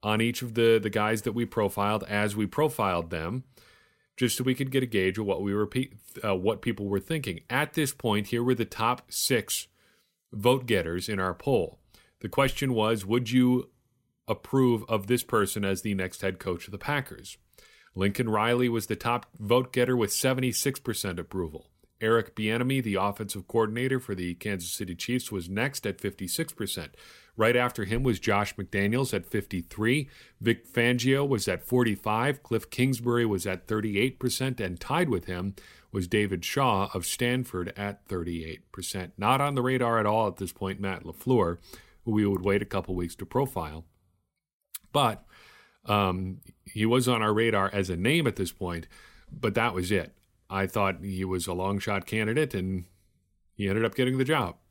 on each of the, the guys that we profiled as we profiled them just so we could get a gauge of what we repeat, uh, what people were thinking. At this point, here were the top 6 vote getters in our poll. The question was, would you Approve of this person as the next head coach of the Packers. Lincoln Riley was the top vote getter with 76% approval. Eric Bieniemy, the offensive coordinator for the Kansas City Chiefs, was next at 56%. Right after him was Josh McDaniels at 53. Vic Fangio was at 45. Cliff Kingsbury was at 38%. And tied with him was David Shaw of Stanford at 38%. Not on the radar at all at this point, Matt LaFleur, who we would wait a couple weeks to profile. But um, he was on our radar as a name at this point, but that was it. I thought he was a long shot candidate and he ended up getting the job.